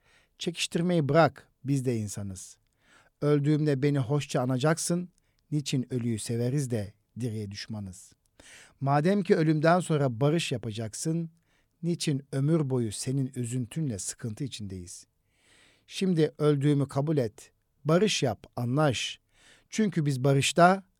Çekiştirmeyi bırak biz de insanız. Öldüğümde beni hoşça anacaksın. Niçin ölüyü severiz de diriye düşmanız? Madem ki ölümden sonra barış yapacaksın. Niçin ömür boyu senin üzüntünle sıkıntı içindeyiz? Şimdi öldüğümü kabul et. Barış yap, anlaş. Çünkü biz barışta